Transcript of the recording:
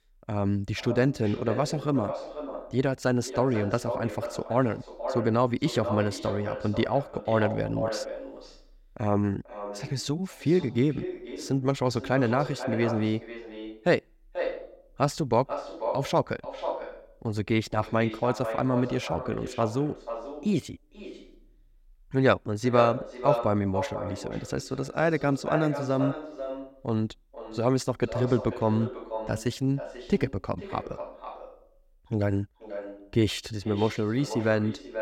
die Studentin oder was auch immer. Jeder hat seine Story und das auch einfach zu ordnen. So genau wie ich auch meine Story habe und die auch geordnet werden muss. Ähm, es hat mir so viel gegeben. Es sind manchmal auch so kleine Nachrichten gewesen wie: Hey, hast du Bock auf Schaukeln? Und so gehe ich nach meinen Calls auf einmal mit ihr Schaukeln und es war so easy. Und ja, und sie war auch beim Emotional Release Event. Das heißt, so das eine kam zum anderen zusammen und so haben wir es noch getribbelt bekommen, dass ich ein Ticket bekommen habe. Und dann gehe ich zu diesem Emotional Release Event